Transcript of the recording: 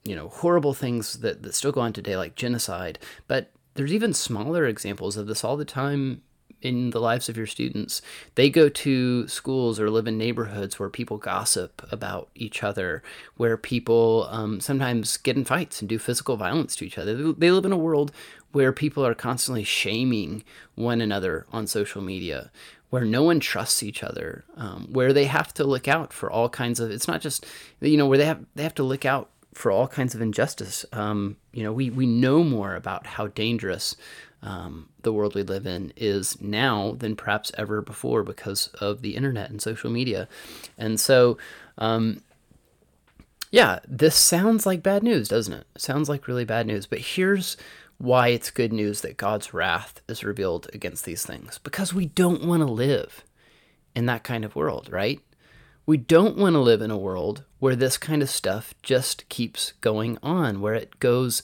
you know horrible things that, that still go on today like genocide but there's even smaller examples of this all the time in the lives of your students they go to schools or live in neighborhoods where people gossip about each other where people um, sometimes get in fights and do physical violence to each other they live in a world where people are constantly shaming one another on social media where no one trusts each other um, where they have to look out for all kinds of it's not just you know where they have they have to look out for all kinds of injustice. Um, you know, we, we know more about how dangerous um, the world we live in is now than perhaps ever before because of the internet and social media. And so, um, yeah, this sounds like bad news, doesn't it? it? Sounds like really bad news. But here's why it's good news that God's wrath is revealed against these things because we don't want to live in that kind of world, right? We don't want to live in a world where this kind of stuff just keeps going on, where it goes